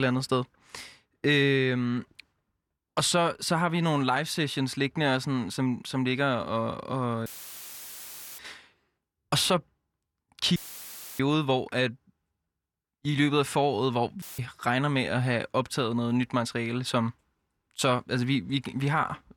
andet sted. Øh, og så, så har vi nogle live sessions liggende, og sådan, som, som ligger og, og, Og så kigger periode, hvor at i løbet af foråret, hvor regner med at have optaget noget nyt materiale, som så, altså vi, vi, vi har